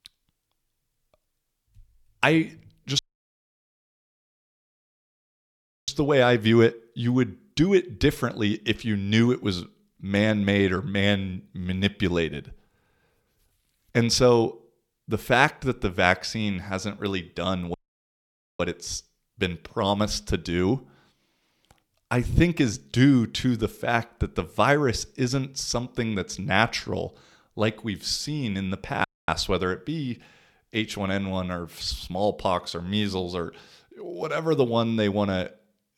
I just the way I view it, you would. Do it differently if you knew it was man made or man manipulated. And so the fact that the vaccine hasn't really done what it's been promised to do, I think, is due to the fact that the virus isn't something that's natural like we've seen in the past, whether it be H1N1 or smallpox or measles or whatever the one they want to.